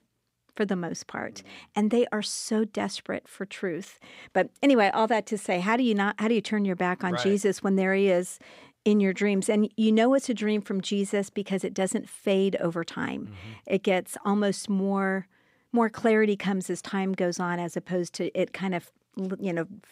for the most part and they are so desperate for truth. But anyway, all that to say, how do you not how do you turn your back on right. Jesus when there he is in your dreams and you know it's a dream from Jesus because it doesn't fade over time. Mm-hmm. It gets almost more more clarity comes as time goes on as opposed to it kind of you know